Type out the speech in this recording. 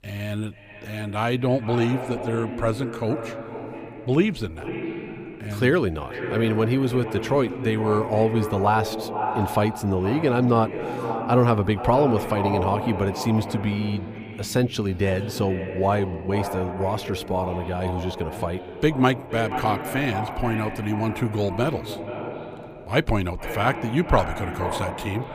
And and I don't believe that their present coach believes in that. And Clearly not. I mean, when he was with Detroit, they were always the last in fights in the league, and I'm not I don't have a big problem with fighting in hockey, but it seems to be essentially dead so why waste a roster spot on a guy who's just going to fight big mike babcock fans point out that he won two gold medals i point out the fact that you probably could have coached that team